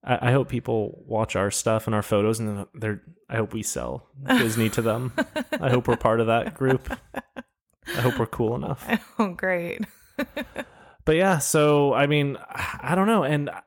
I, I hope people watch our stuff and our photos, and they're. I hope we sell Disney to them. I hope we're part of that group. I hope we're cool enough. Oh, great! but yeah, so I mean, I don't know. And